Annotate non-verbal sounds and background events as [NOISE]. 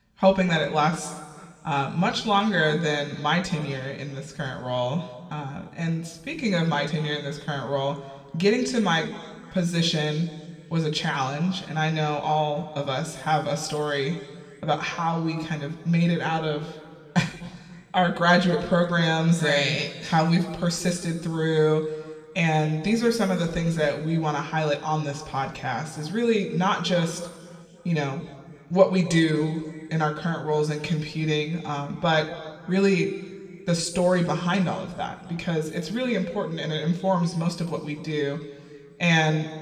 hoping that it lasts uh, much longer than my tenure in this current role uh, and speaking of my tenure in this current role getting to my position was a challenge and i know all of us have a story about how we kind of made it out of [LAUGHS] our graduate programs right. and how we've persisted through and these are some of the things that we want to highlight on this podcast is really not just you know what we do in our current roles in computing uh, but really the story behind all of that because it's really important and it informs most of what we do and